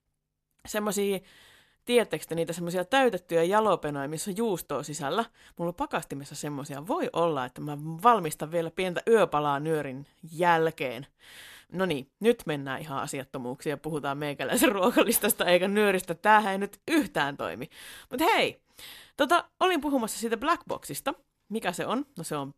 Semmoisia... Tiedättekö te niitä semmoisia täytettyjä jalopenoimissa juustoa sisällä? Mulla on pakastimessa semmosia. Voi olla, että mä valmistan vielä pientä yöpalaa nyörin jälkeen. No niin, nyt mennään ihan asiattomuuksiin ja puhutaan meikäläisen ruokalistasta eikä nyöristä. Tämähän ei nyt yhtään toimi. Mutta hei, tota, olin puhumassa siitä Blackboxista. Mikä se on? No se on